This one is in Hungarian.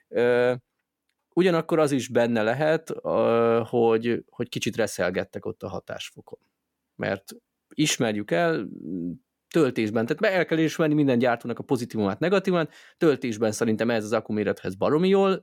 Ugyanakkor az is benne lehet, hogy, hogy kicsit reszelgettek ott a hatásfokon. Mert ismerjük el, töltésben, tehát be el kell ismerni minden gyártónak a pozitívumát negatívan, töltésben szerintem ez az akkumérethez baromi jól